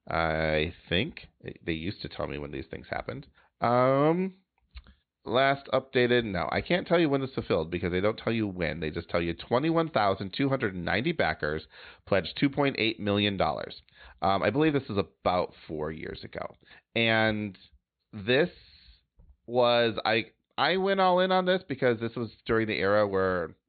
I think they used to tell me when these things happened. Um, last updated. no I can't tell you when this fulfilled because they don't tell you when. They just tell you 21,290 backers pledged 2.8 million dollars. Um I believe this is about 4 years ago. And this was I I went all in on this because this was during the era where,